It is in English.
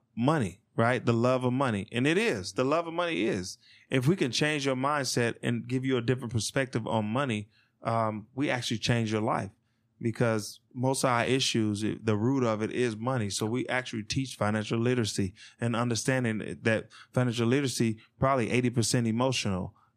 money, right? The love of money, and it is the love of money is. If we can change your mindset and give you a different perspective on money, um, we actually change your life. Because most of our issues, the root of it is money. So we actually teach financial literacy and understanding that financial literacy, probably 80% emotional.